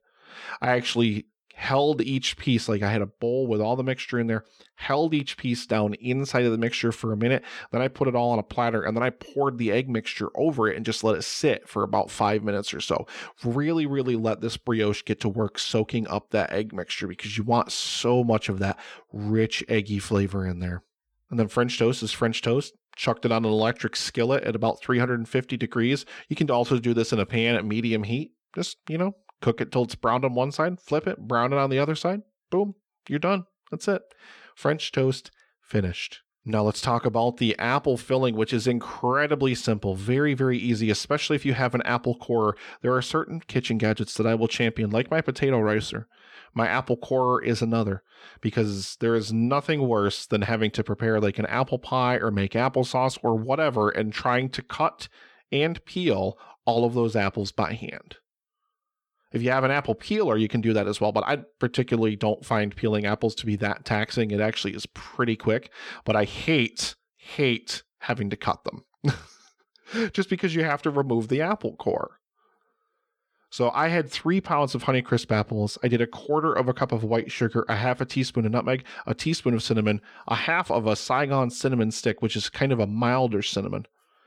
I actually. Held each piece like I had a bowl with all the mixture in there, held each piece down inside of the mixture for a minute. Then I put it all on a platter and then I poured the egg mixture over it and just let it sit for about five minutes or so. Really, really let this brioche get to work soaking up that egg mixture because you want so much of that rich, eggy flavor in there. And then French toast is French toast. Chucked it on an electric skillet at about 350 degrees. You can also do this in a pan at medium heat, just you know. Cook it till it's browned on one side, flip it, brown it on the other side, boom, you're done. That's it. French toast finished. Now let's talk about the apple filling, which is incredibly simple, very, very easy, especially if you have an apple corer. There are certain kitchen gadgets that I will champion, like my potato ricer. My apple corer is another because there is nothing worse than having to prepare like an apple pie or make applesauce or whatever and trying to cut and peel all of those apples by hand. If you have an apple peeler, you can do that as well, but I particularly don't find peeling apples to be that taxing. It actually is pretty quick, but I hate, hate having to cut them just because you have to remove the apple core. So I had three pounds of Honeycrisp apples. I did a quarter of a cup of white sugar, a half a teaspoon of nutmeg, a teaspoon of cinnamon, a half of a Saigon cinnamon stick, which is kind of a milder cinnamon,